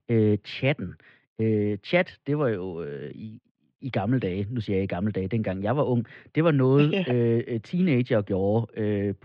Øh, chatten. Øh, chat, det var jo øh, i, i gamle dage. Nu siger jeg i gamle dage, dengang jeg var ung. Det var noget, øh, teenager gjorde øh,